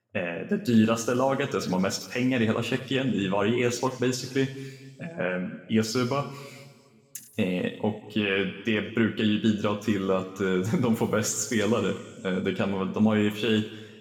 eh, det dyraste laget, det som har mest pengar i hela Tjeckien i varje e-sport basically, eh, e-suba. Eh, och eh, det brukar ju bidra till att eh, de får bäst spelare.